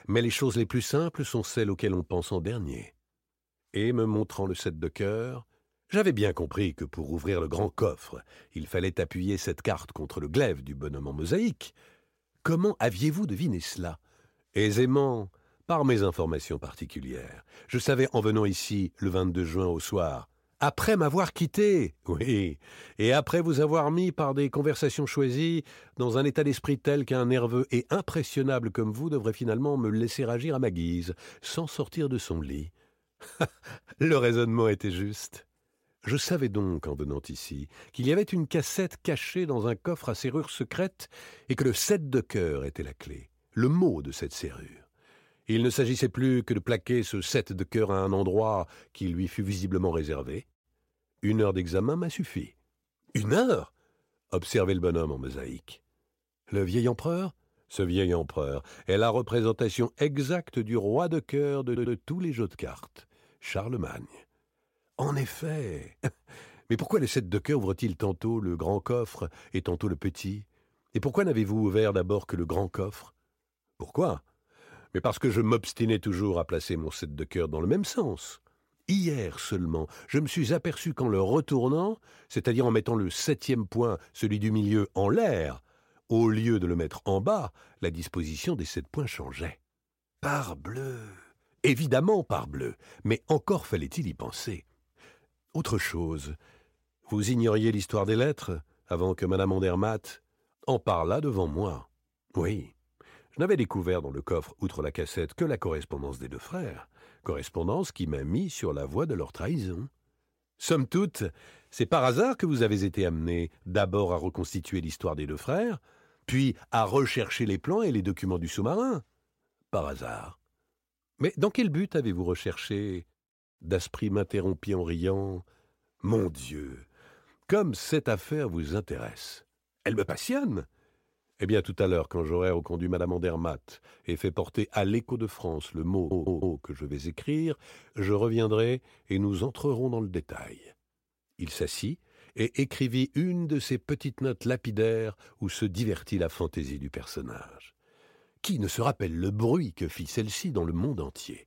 mais les choses les plus simples sont celles auxquelles on pense en dernier. Et me montrant le set de cœur, j'avais bien compris que pour ouvrir le grand coffre, il fallait appuyer cette carte contre le glaive du bonhomme en mosaïque. Comment aviez-vous deviné cela Aisément, par mes informations particulières. Je savais, en venant ici, le 22 juin, au soir, après m'avoir quitté, oui, et après vous avoir mis, par des conversations choisies, dans un état d'esprit tel qu'un nerveux et impressionnable comme vous devrait finalement me laisser agir à ma guise, sans sortir de son lit. le raisonnement était juste. Je savais donc, en venant ici, qu'il y avait une cassette cachée dans un coffre à serrure secrète, et que le set de cœur était la clé, le mot de cette serrure. Il ne s'agissait plus que de plaquer ce set de cœur à un endroit qui lui fut visiblement réservé, une heure d'examen m'a suffi. Une heure? observait le bonhomme en mosaïque. Le vieil empereur? Ce vieil empereur est la représentation exacte du roi de cœur de tous les jeux de cartes, Charlemagne. En effet. Mais pourquoi les sept de cœur ouvrent-ils tantôt le grand coffre et tantôt le petit Et pourquoi n'avez-vous ouvert d'abord que le grand coffre Pourquoi Mais parce que je m'obstinais toujours à placer mon sept de cœur dans le même sens. Hier seulement, je me suis aperçu qu'en le retournant, c'est-à-dire en mettant le septième point, celui du milieu, en l'air, au lieu de le mettre en bas, la disposition des sept points changeait. Parbleu Évidemment, parbleu Mais encore fallait-il y penser. Autre chose, vous ignoriez l'histoire des lettres avant que Mme Andermatt en parlât devant moi. Oui. Je n'avais découvert dans le coffre, outre la cassette, que la correspondance des deux frères, correspondance qui m'a mis sur la voie de leur trahison. Somme toute, c'est par hasard que vous avez été amené d'abord à reconstituer l'histoire des deux frères, puis à rechercher les plans et les documents du sous-marin. Par hasard. Mais dans quel but avez-vous recherché Daspry m'interrompit en riant. Mon Dieu, comme cette affaire vous intéresse. Elle me passionne eh bien, tout à l'heure, quand j'aurai reconduit madame Andermatt et fait porter à l'Écho de France le mot que je vais écrire, je reviendrai et nous entrerons dans le détail. Il s'assit et écrivit une de ces petites notes lapidaires où se divertit la fantaisie du personnage. Qui ne se rappelle le bruit que fit celle-ci dans le monde entier